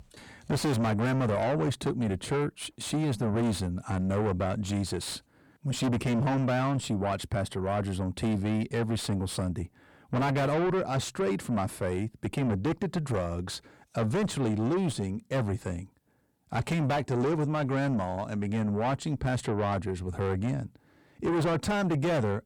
This is my grandmother always took me to church. She is the reason I know about Jesus. When she became homebound, she watched Pastor Rogers on TV every single Sunday. When I got older, I strayed from my faith, became addicted to drugs. Eventually losing everything. I came back to live with my grandma and began watching Pastor Rogers with her again. It was our time together,